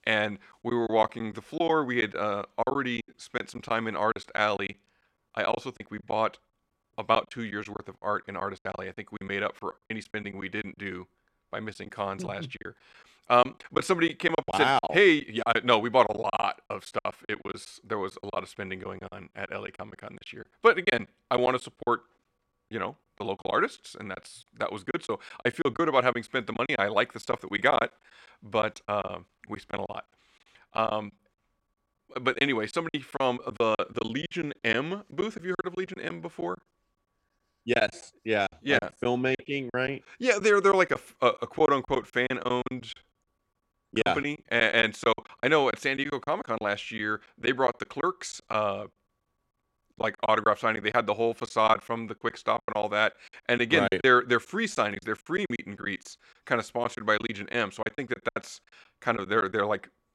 and we were walking the floor we had uh, already spent some time in artist alley i also think we bought about two years worth of art in artist alley i think we made up for any spending we didn't do by missing cons last year um, but somebody came up and wow. said hey yeah, no we bought a lot of stuff it was there was a lot of spending going on at la comic con this year but again i want to support you know, the local artists and that's, that was good. So I feel good about having spent the money. I like the stuff that we got, but, uh, we spent a lot. Um, but anyway, somebody from the, the Legion M booth, have you heard of Legion M before? Yes. Yeah. Yeah. Like filmmaking, right? Yeah. They're, they're like a, a quote unquote fan owned company. Yeah. And so I know at San Diego comic-con last year, they brought the clerks, uh, like autograph signing, they had the whole facade from the quick stop and all that. And again, right. they're they're free signings, they're free meet and greets, kind of sponsored by Legion M. So I think that that's kind of they're they're like